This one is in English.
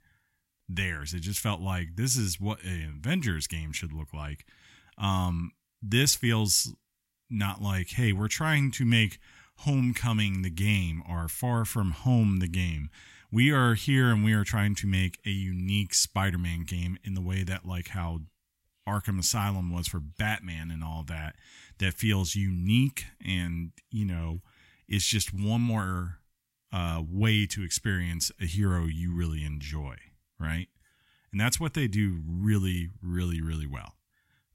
theirs it just felt like this is what an avengers game should look like um, this feels not like hey we're trying to make homecoming the game or far from home the game we are here and we are trying to make a unique spider-man game in the way that like how Arkham Asylum was for Batman and all that—that that feels unique, and you know, it's just one more uh, way to experience a hero you really enjoy, right? And that's what they do really, really, really well.